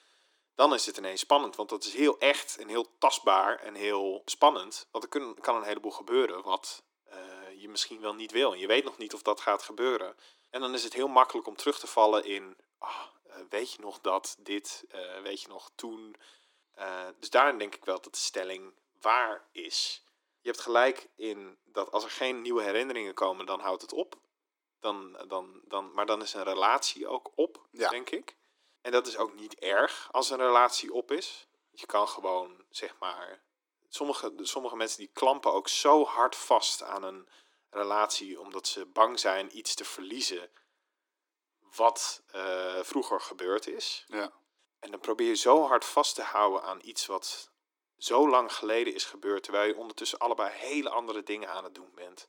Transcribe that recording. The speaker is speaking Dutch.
dan is het ineens spannend. Want dat is heel echt en heel tastbaar en heel spannend. Want er kun, kan een heleboel gebeuren wat uh, je misschien wel niet wil. En je weet nog niet of dat gaat gebeuren. En dan is het heel makkelijk om terug te vallen in, oh, uh, weet je nog dat, dit, uh, weet je nog toen? Uh, dus daarin denk ik wel dat de stelling waar is. Je hebt gelijk in dat als er geen nieuwe herinneringen komen, dan houdt het op. Dan, dan, dan, maar dan is een relatie ook op, ja. denk ik. En dat is ook niet erg als een relatie op is. Je kan gewoon, zeg maar. Sommige, sommige mensen die klampen ook zo hard vast aan een relatie. omdat ze bang zijn iets te verliezen. wat uh, vroeger gebeurd is. Ja. En dan probeer je zo hard vast te houden aan iets wat zo lang geleden is gebeurd. terwijl je ondertussen allebei hele andere dingen aan het doen bent.